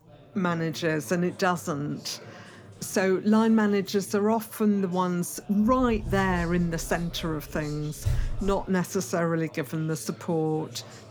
managers and it doesn't so line managers are often the ones right there in the center of things not necessarily given the support